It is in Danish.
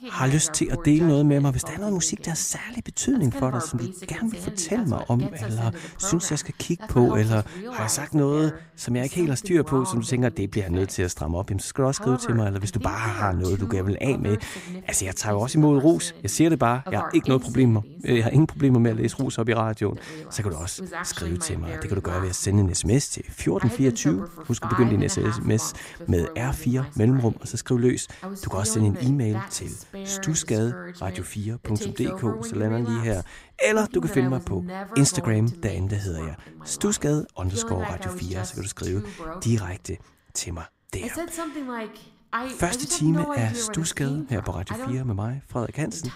har lyst til at dele noget med mig, hvis der er noget musik, der har særlig betydning for dig, som du gerne vil fortælle mig om, eller synes, jeg skal kigge på, eller har jeg sagt noget, som jeg ikke helt har styr på, som du tænker, at det bliver jeg nødt til at stramme op, så skal du også skrive til mig, eller hvis du bare har noget, du gerne vil af med, Altså, jeg tager jo også imod rus. Jeg siger det bare. Jeg har ikke noget problem med. Jeg har ingen problemer med at læse rus op i radioen. Så kan du også skrive til mig. Det kan du gøre ved at sende en sms til 1424. Husk at begynde din sms med R4 mellemrum, og så skriv løs. Du kan også sende en e-mail til stusgaderadio4.dk, så lander den lige her. Eller du kan finde mig på Instagram, derinde, der hedder jeg stusgade radio4, så kan du skrive direkte til mig der. Første time af Stusgade her på Radio 4 med mig, Frederik Hansen.